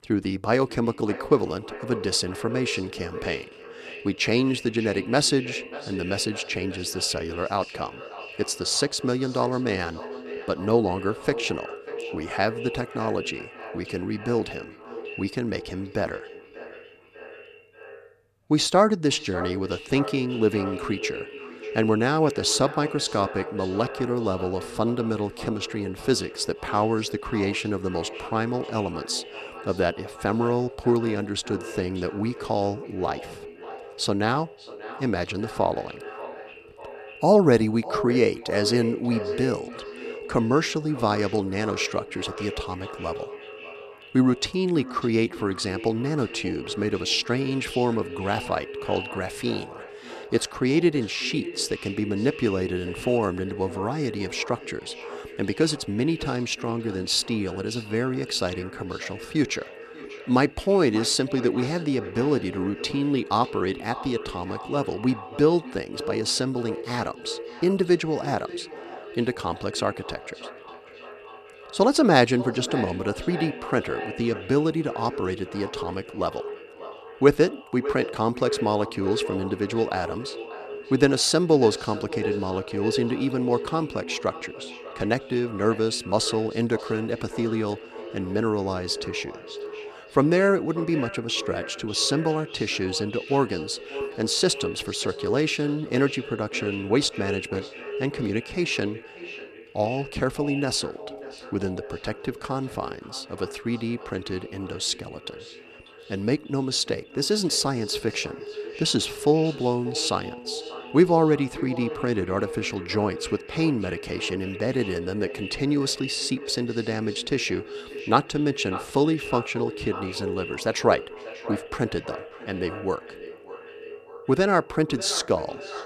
through the biochemical equivalent of a disinformation campaign. We change the genetic message, and the message changes the cellular outcome. It's the six million dollar man, but no longer fictional. We have the technology. We can rebuild him. We can make him better. We started this journey with a thinking, living creature. And we're now at the submicroscopic molecular level of fundamental chemistry and physics that powers the creation of the most primal elements of that ephemeral, poorly understood thing that we call life. So now, imagine the following. Already we create, as in we build, commercially viable nanostructures at the atomic level. We routinely create for example nanotubes made of a strange form of graphite called graphene. It's created in sheets that can be manipulated and formed into a variety of structures, and because it's many times stronger than steel, it has a very exciting commercial future. My point is simply that we have the ability to routinely operate at the atomic level. We build things by assembling atoms, individual atoms, into complex architectures. So let's imagine for just a moment a 3D printer with the ability to operate at the atomic level. With it, we print complex molecules from individual atoms. We then assemble those complicated molecules into even more complex structures connective, nervous, muscle, endocrine, epithelial, and mineralized tissues. From there, it wouldn't be much of a stretch to assemble our tissues into organs and systems for circulation, energy production, waste management, and communication, all carefully nestled. Within the protective confines of a 3D printed endoskeleton. And make no mistake, this isn't science fiction. This is full blown science. We've already 3D printed artificial joints with pain medication embedded in them that continuously seeps into the damaged tissue, not to mention fully functional kidneys and livers. That's right, we've printed them, and they work. Within our printed skull,